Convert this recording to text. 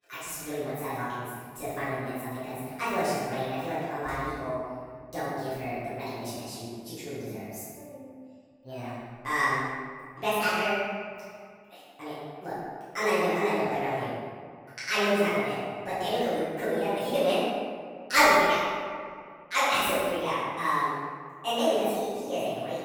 i just really want sally hawkins to finally win something because i feel like she's great and i feel like a lot of people don't give her the recognition that she she truly deserves mm-hmm. you know um best actor I mean, look, I'm not even gonna, I'm not even gonna play around with you. I know he's not gonna win, but Daniel Kalu- Kaluuya, if he could win, I would freak out. I would absolutely freak out. Um, and mainly because he, he is a great,